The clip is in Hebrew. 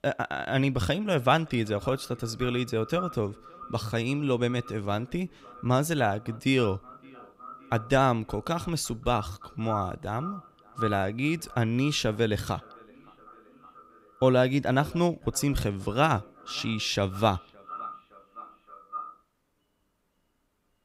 אני בחיים לא הבנתי את זה, יכול להיות שאתה תסביר לי את זה יותר טוב, בחיים לא באמת הבנתי מה זה להגדיר אדם כל כך מסובך כמו האדם, ולהגיד, אני שווה לך. או להגיד, אנחנו רוצים חברה שהיא שווה.